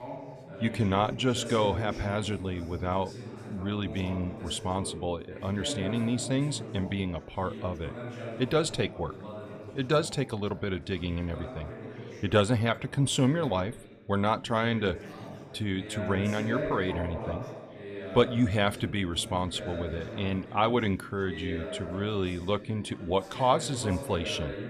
You cannot just go haphazardly without really being responsible, understanding these things and being a part of it. It does take work it does take a little bit of digging and everything it doesn't have to consume your life we're not trying to to to rain on your parade or anything but you have to be responsible with it and i would encourage you to really look into what causes inflation